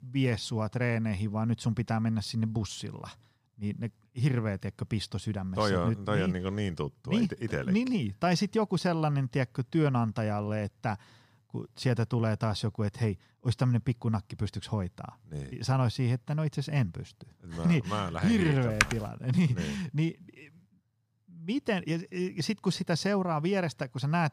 vie sua treeneihin, vaan nyt sun pitää mennä sinne bussilla, niin ne hirveä pisto sydämessä. Tuo on niin, on niin niin tuttu nii, itsellekin. Nii, nii. Tai sitten joku sellainen tiekkö työnantajalle, että kun sieltä tulee taas joku, että hei, olisi tämmöinen pikku nakki, hoitaa? Niin. sanoi siihen, että no itse asiassa en pysty. Mä, niin. mä, mä hirveä hitamalla. tilanne. Niin, niin. Niin, niin, Miten? Ja sitten kun sitä seuraa vierestä, kun sä näet,